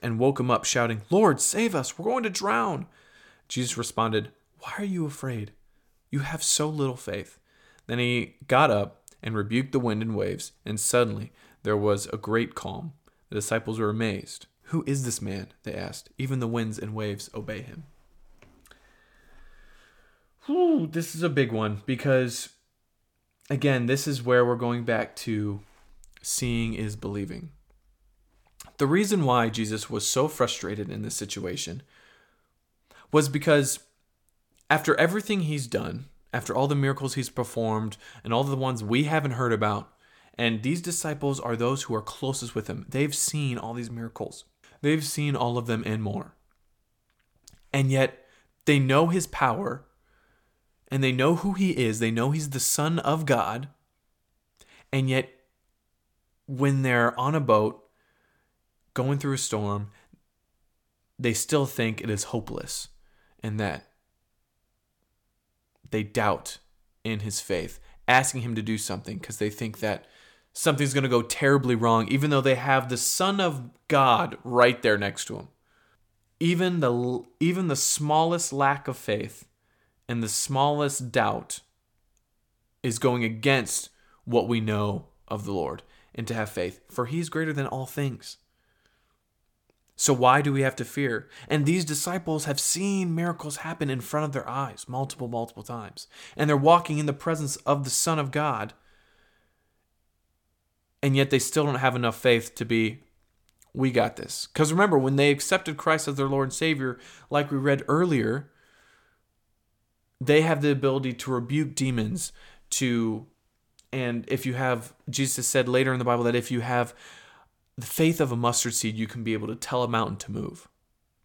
and woke him up, shouting, Lord, save us, we're going to drown. Jesus responded, Why are you afraid? You have so little faith. Then he got up and rebuked the wind and waves, and suddenly there was a great calm. The disciples were amazed. Who is this man? They asked. Even the winds and waves obey him. Whew, this is a big one because, again, this is where we're going back to seeing is believing. The reason why Jesus was so frustrated in this situation was because after everything he's done, after all the miracles he's performed and all the ones we haven't heard about, and these disciples are those who are closest with him. They've seen all these miracles, they've seen all of them and more. And yet, they know his power and they know who he is. They know he's the son of God. And yet, when they're on a boat going through a storm, they still think it is hopeless and that they doubt in his faith asking him to do something because they think that something's going to go terribly wrong even though they have the son of god right there next to him even the even the smallest lack of faith and the smallest doubt is going against what we know of the lord and to have faith for he's greater than all things so why do we have to fear? And these disciples have seen miracles happen in front of their eyes, multiple multiple times. And they're walking in the presence of the Son of God. And yet they still don't have enough faith to be we got this. Cuz remember when they accepted Christ as their Lord and Savior, like we read earlier, they have the ability to rebuke demons to and if you have Jesus said later in the Bible that if you have the faith of a mustard seed, you can be able to tell a mountain to move,